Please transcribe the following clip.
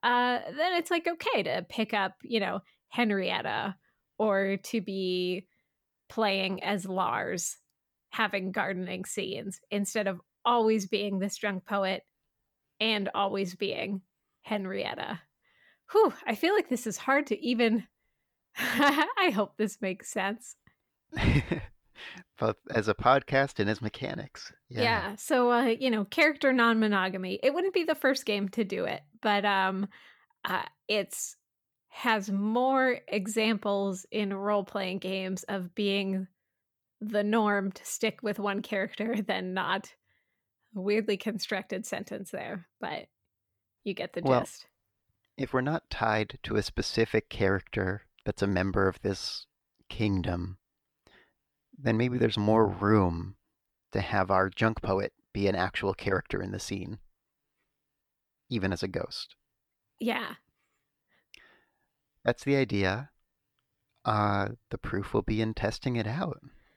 then it's like okay to pick up you know henrietta or to be playing as lars having gardening scenes instead of always being this drunk poet and always being henrietta whew i feel like this is hard to even i hope this makes sense Both as a podcast and as mechanics, yeah. yeah so uh, you know, character non-monogamy—it wouldn't be the first game to do it, but um, uh, it's has more examples in role-playing games of being the norm to stick with one character than not. A weirdly constructed sentence there, but you get the gist. Well, if we're not tied to a specific character, that's a member of this kingdom then maybe there's more room to have our junk poet be an actual character in the scene, even as a ghost. yeah. that's the idea. Uh, the proof will be in testing it out.